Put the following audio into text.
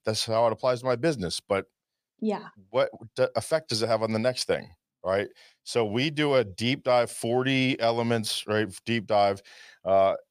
that's how it applies to my business. But yeah, what effect does it have on the next thing? Right. So we do a deep dive, 40 elements, right? Deep dive.